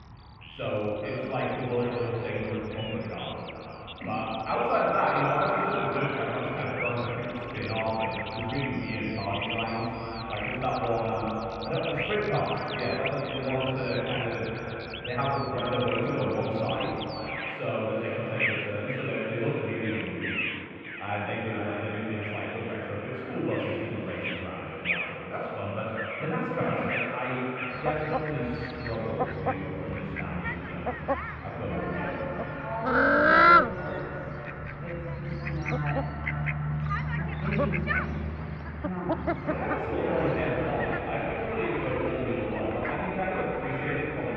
So it's like the world's most dangerous bumper cars. But outside of that, you know, I watched the stuff of the dirt track and that was kind of fun because people spin off and there's really weird car designs. Like there's that one. I don't, uh, sprint cars yeah that, that, the ones that are kind of they have they're weighted on one side so that they can take the turns. so they look really really weird and they do they do things like they'll retrofit school buses to do races around it and all that sort of thing that's fun but the nascar aspect i definitely struggle to understand the appeal i've I got feel to like admit out of all of the motorsports it's just not that interesting I don't know. I mean, I have a similar problem like... with F1. I've never really enjoyed Formula One, but I can kind of appreciate it from a